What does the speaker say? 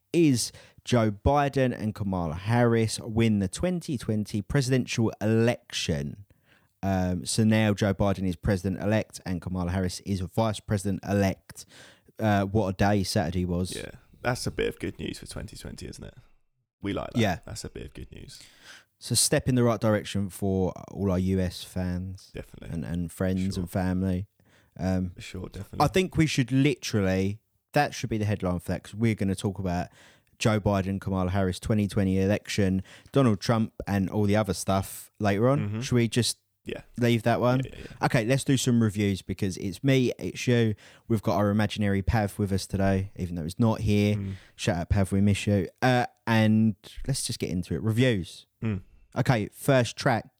is Joe Biden and Kamala Harris win the 2020 presidential election um, so now Joe Biden is president-elect and Kamala Harris is vice president-elect uh, what a day Saturday was yeah that's a bit of good news for 2020 isn't it we like that yeah. that's a bit of good news so step in the right direction for all our us fans definitely and, and friends sure. and family um sure, definitely. i think we should literally that should be the headline for that because we're going to talk about joe biden kamala harris 2020 election donald trump and all the other stuff later on mm-hmm. should we just yeah leave that one yeah, yeah, yeah. okay let's do some reviews because it's me it's you we've got our imaginary Pav with us today even though he's not here mm. shut up have we miss you uh, and let's just get into it reviews mm. okay first track